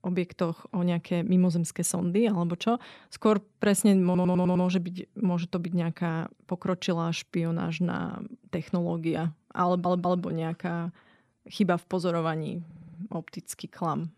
objektoch o nejaké mimozemské sondy alebo čo. Skôr presne môže byť, môže to byť nejaká pokročilá špionážna technológia alebo nejaká chyba v pozorovaní, optický klam,